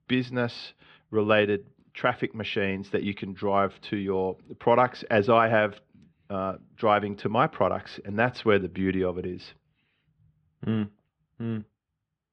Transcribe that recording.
business related traffic machines that you can drive to your products, as I have. Uh, driving to my products, and that's where the beauty of it is. Mm. Mm.